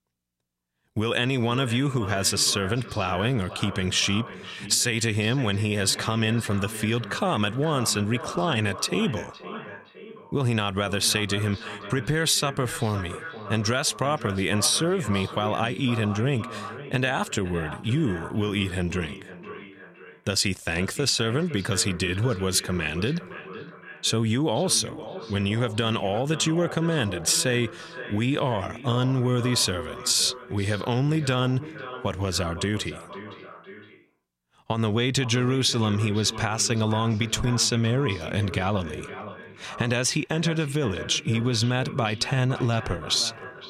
Will any one of you who has a servant plowing or keeping sheep say to him when he has come in from the field, Come at once and recline at table? Will he not rather say to him, Prepare supper for me? And dress properly, and serve me while I eat and drink, and afterward you will eat and drink. Does he thank the servant because he did what was commanded? So you also, when you have done all that you were commanded, say, We are unworthy servants, we have only done what was our duty. On the way to Jerusalem, he was passing along between Samaria and Galilee, and as he entered a village, he was met by ten lepers.